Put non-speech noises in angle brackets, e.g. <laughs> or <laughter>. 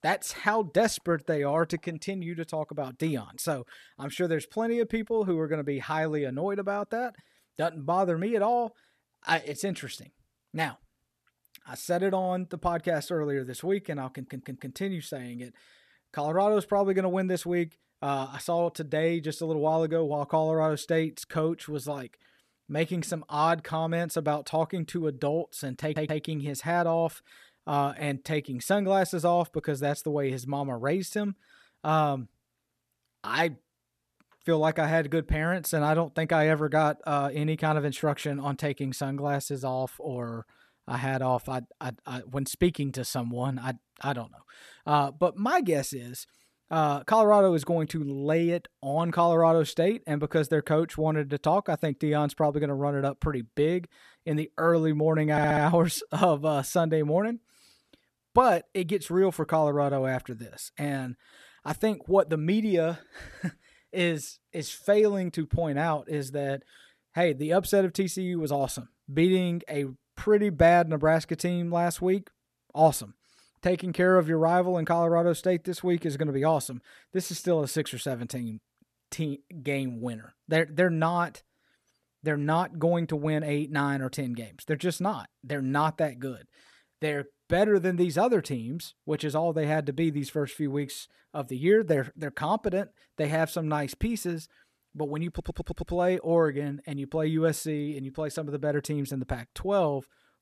That's how desperate they are to continue to talk about Dion. So I'm sure there's plenty of people who are going to be highly annoyed about that. Doesn't bother me at all. I, it's interesting. Now, i said it on the podcast earlier this week and i'll continue saying it colorado is probably going to win this week uh, i saw it today just a little while ago while colorado state's coach was like making some odd comments about talking to adults and taking his hat off uh, and taking sunglasses off because that's the way his mama raised him um, i feel like i had good parents and i don't think i ever got uh, any kind of instruction on taking sunglasses off or I had off. I, I, I when speaking to someone. I I don't know, uh, but my guess is uh, Colorado is going to lay it on Colorado State, and because their coach wanted to talk, I think Dion's probably going to run it up pretty big in the early morning hours of uh, Sunday morning. But it gets real for Colorado after this, and I think what the media <laughs> is is failing to point out is that hey, the upset of TCU was awesome, beating a. Pretty bad Nebraska team last week. Awesome, taking care of your rival in Colorado State this week is going to be awesome. This is still a six or seven team game winner. They're they're not they're not going to win eight, nine or ten games. They're just not. They're not that good. They're better than these other teams, which is all they had to be these first few weeks of the year. They're they're competent. They have some nice pieces, but when you play Oregon and you play USC and you play some of the better teams in the Pac-12.